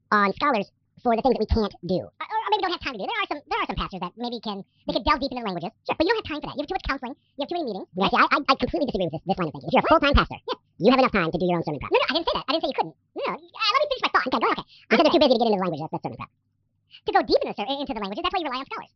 on scholars for the things that we can't do or, or maybe don't have time to do there are some there are some pastors that maybe can they could delve deep into the languages sure but you don't have time for that you have too much counseling you have too many meetings yeah okay, right? i see i i completely disagree with this this line of thinking if you're a what? full-time pastor yeah you have enough time to do your own sermon prep. No, no, I didn't say that. I didn't say you couldn't. No, no. no. Uh, let me finish my thought. Okay, go ahead. Okay. You I'm said they're too busy to get into the language that's that's sermon prep. To go deep into the ser- into the languages, that's why you rely on scholars.